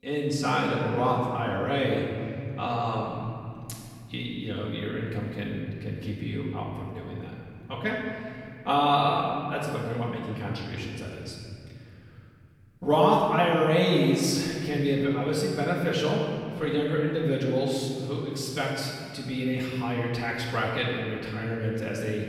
inside of a Roth IRA, um, you, you know your income can, can keep you out from doing that. Okay, um, that's if I'm talking about making contributions. That is, Roth IRAs can be obviously beneficial for younger individuals who expect to be in a higher tax bracket in retirement, as they